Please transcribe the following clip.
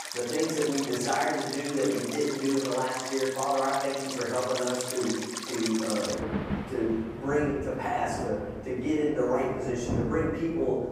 the things that we desired to do that we didn't do in the last year, Father, I thank you for helping us to, to, uh, to bring to pass to, to get in the right position, to bring people